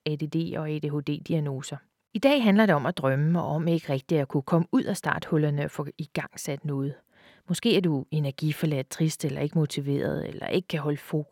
ADD og ADHD-diagnoser. I dag handler det om at drømme og om ikke rigtigt at kunne komme ud og starte hullerne og få i gang noget. Måske er du energiforladt, trist eller ikke motiveret eller ikke kan holde